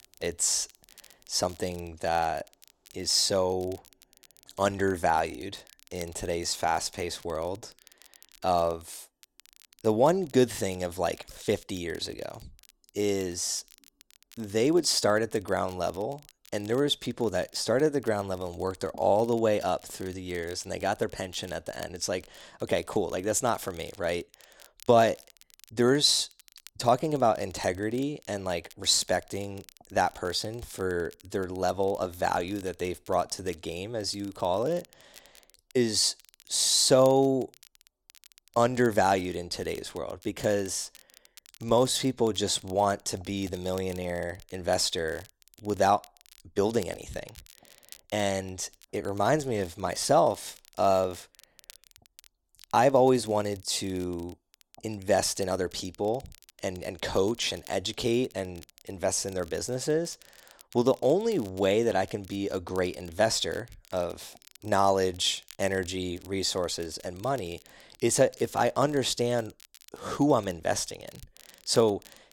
It's something that is so undervalued in today's fast paced world of the one good thing of like 50 years ago is they would start at the ground level and there was people that started at the ground level and worked there all the way up through the years and they got their pension at the end. It's like, okay, cool. Like that's not for me, right? But there's talking about integrity and like respecting that person for their level of value that they've brought to the game as you call it is so undervalued in today's world because most people just want to be the millionaire investor without building anything and it reminds me of myself of i've always wanted to invest in other people and, and coach and educate and invest in their businesses well the only way that i can be a great investor of knowledge, energy, resources, and money is that if I understand who I'm investing in. So